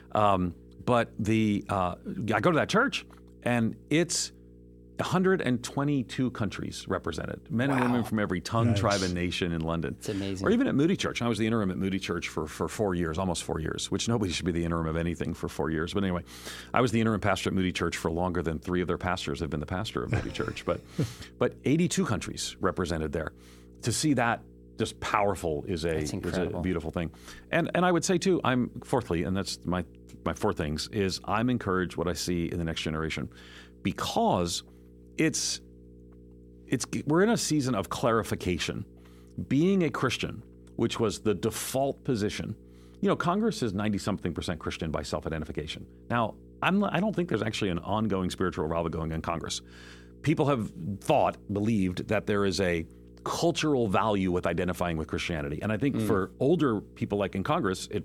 but the, uh, I go to that church and it's, 122 countries represented, men wow. and women from every tongue, nice. tribe, and nation in London. It's amazing. Or even at Moody Church. I was the interim at Moody Church for, for four years, almost four years, which nobody should be the interim of anything for four years. But anyway, I was the interim pastor at Moody Church for longer than three of their pastors have been the pastor of Moody Church. but but 82 countries represented there. To see that just powerful is a, is a beautiful thing. And and I would say too, I'm fourthly, and that's my, my four things, is I'm encouraged what I see in the next generation because... It's, it's – we're in a season of clarification. Being a Christian, which was the default position – you know, Congress is 90-something percent Christian by self-identification. Now, I'm, I don't think there's actually an ongoing spiritual revival going on in Congress. People have thought, believed that there is a cultural value with identifying with Christianity. And I think mm. for older people like in Congress,